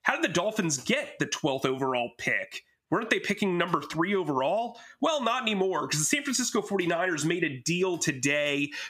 how did the Dolphins get the 12th overall pick? Weren't they picking number three overall? Well, not anymore because the San Francisco 49ers made a deal today